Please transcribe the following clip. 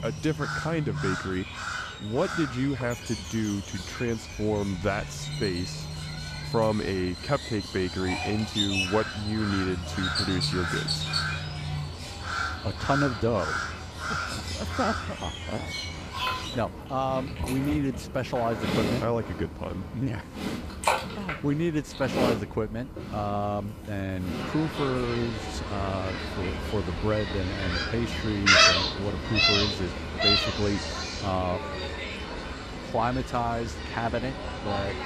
a different kind of bakery. What did you have to do to transform that space from a cupcake bakery into what you needed to produce your goods? A ton of dough. No, um, we needed specialized equipment. I like a good pun. Yeah, we needed specialized equipment um, and proofers uh, for for the bread and, and the pastries. And what a proofer is is basically a uh, climatized cabinet that